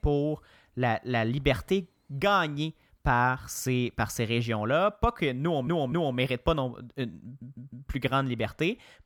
pour la, la liberté gagnée par ces, par ces régions-là. Pas que nous, on ne mérite pas non, une plus grande liberté,